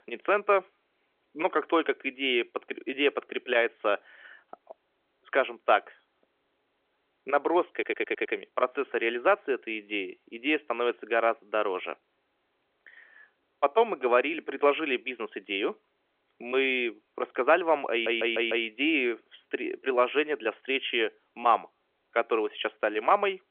ни цента. Но как только к идее подкр... идея подкрепляется, скажем так, набросками процесса реализации этой идеи, идея становится гораздо дороже. Потом мы говорили, предложили бизнес-идею. Мы рассказали вам о идее встри- приложения для встречи мам, которые сейчас стали мамой,